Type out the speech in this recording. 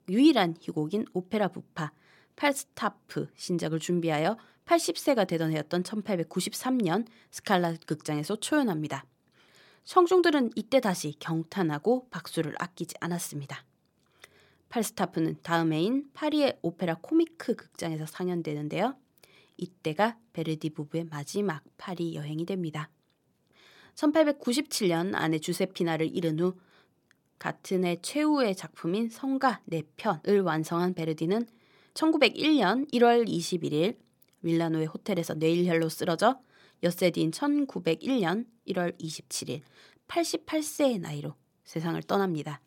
유일한 희곡인 오페라 부파, 팔스타프 신작을 준비하여 80세가 되던 해였던 1893년 스칼라 극장에서 초연합니다. 청중들은 이때 다시 경탄하고 박수를 아끼지 않았습니다. 팔스타프는 다음 해인 파리의 오페라 코미크 극장에서 상연되는데요. 이때가 베르디 부부의 마지막 파리 여행이 됩니다. 1897년 아내 주세피나를 잃은 후 같은 해 최후의 작품인 성가 네편을 완성한 베르디는 1901년 1월 21일 밀라노의 호텔에서 뇌일혈로 쓰러져 엿세 뒤인 1901년 1월 27일 88세의 나이로 세상을 떠납니다.